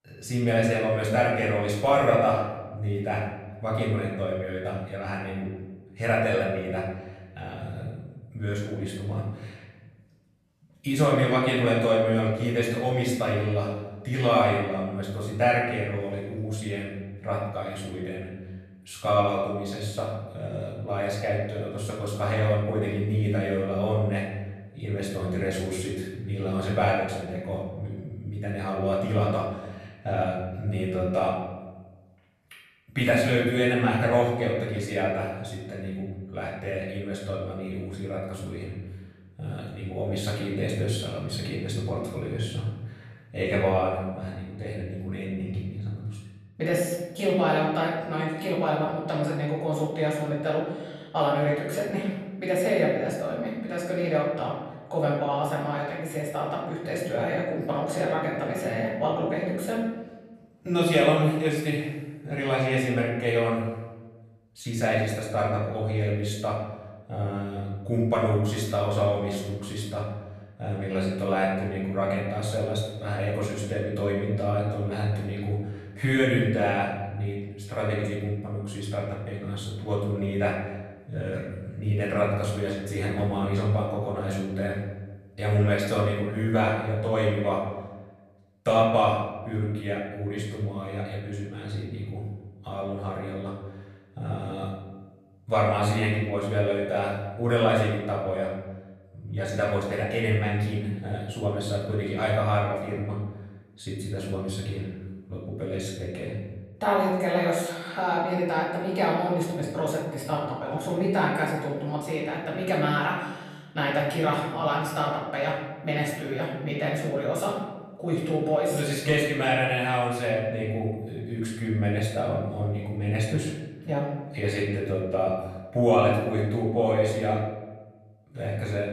siinä mielessä siellä on myös tärkeä rooli sparrata niitä vakiintuneita toimijoita ja vähän niin kuin herätellä niitä ää, myös uudistumaan. Isoimmilla vakiintuneilla toimijoilla, kiinteistöomistajilla, tilaajilla on mielestäni tosi tärkeä rooli uusien ratkaisuiden skaalautumisessa ää, laajassa käyttöönotossa, koska he on kuitenkin niitä, joilla on ne investointiresurssit, niillä on se päätöksenteko, mitä ne haluaa tilata, niin tota, pitäisi löytyä enemmän ehkä rohkeuttakin sieltä sitten niin kuin lähteä investoimaan niihin uusiin ratkaisuihin niin kuin omissa kiinteistöissä ja omissa kiinteistöportfolioissa, eikä vaan vähän niin kuin tehdä niin kuin ennenkin niin sanotusti. Mitäs kilpailevat, tai no ei nyt kilpailevat, mutta tämmöiset niin konsulttia- ja suunnittelualan yritykset, niin Miten heidän pitäisi toimia? Pitäisikö niiden ottaa kovempaa asemaa jotenkin siihen startup-yhteistyöhön ja kumppanuuksien rakentamiseen ja palvelukehitykseen? No siellä on tietysti erilaisia esimerkkejä on sisäisistä startup-ohjelmista, kumppanuuksista, osaomistuksista, millä sitten on lähdetty rakentaa sellaista vähän ekosysteemitoimintaa, että on lähdetty hyödyntää niitä strategisia kumppanuuksia startupien kanssa, tuotu niitä niiden ratkaisuja sit siihen omaan isompaan kokonaisuuteen. Ja mun mielestä se on niin kuin hyvä ja toimiva tapa pyrkiä uudistumaan ja, ja pysymään siinä niin kuin aallonharjalla. Ää, varmaan siihenkin voisi vielä löytää uudenlaisiakin tapoja, ja sitä voisi tehdä enemmänkin ää, Suomessa, että kuitenkin aika harva firma sit sitä Suomessakin loppupeleissä tekee. Tällä hetkellä, jos mietitään, että mikä on onnistumisprosessi startupilla, onko sinulla mitään käsituntumaa siitä, että mikä määrä näitä kira-alan startuppeja menestyy ja miten suuri osa kuihtuu pois? No siis keskimääräinenhän on se, että niin kuin yksi kymmenestä on, on niinku menestys Joo. ja sitten tota, puolet kuihtuu pois ja ehkä se